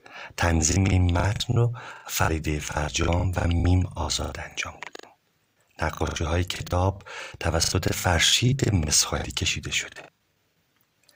تنظیم این متن رو فریده فرجام و میم آزاد انجام دادن نقاشی های کتاب توسط فرشید مسخالی کشیده شده